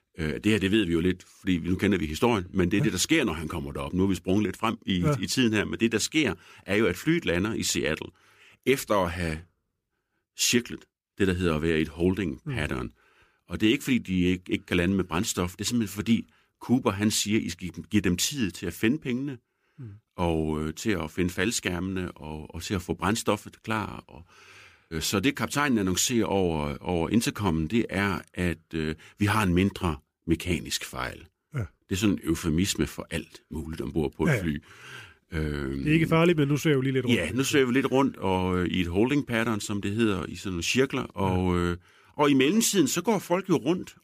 det her, det ved vi jo lidt, fordi vi, nu kender vi historien, men det er ja. det, der sker, når han kommer derop. Nu har vi sprunget lidt frem i, ja. i tiden her, men det, der sker, er jo, at flyet lander i Seattle efter at have cirklet det, der hedder at være et holding pattern. Mm. Og det er ikke, fordi de ikke, ikke kan lande med brændstof. Det er simpelthen, fordi Cooper, han siger, at I skal give dem tid til at finde pengene mm. og øh, til at finde faldskærmene og, og til at få brændstoffet klar. Og, øh, så det, kaptajnen annoncerer over, over interkommen, det er, at øh, vi har en mindre mekanisk fejl. Ja. Det er sådan en eufemisme for alt muligt ombord på et ja, fly. Ja. Øhm, det er ikke farligt, men nu ser vi lige lidt rundt. Ja, nu ser vi lidt rundt og, øh, i et holding pattern, som det hedder, i sådan nogle cirkler. Og, ja. øh, og i mellemtiden, så går folk jo rundt,